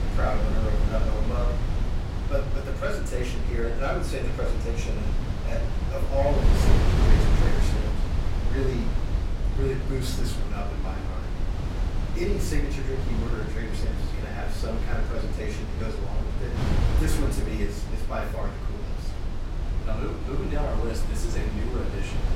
the proud owner of an oa mug. But but the presentation here, and I would say the presentation at, at of all the signature drinks at Trader Sam's really really boosts this one up in my mind. Any signature drink you order at Trader Sam's is gonna have some kind of presentation that goes along with it. But this one to me is is by far the coolest. Now move, moving down our list, this is a newer edition.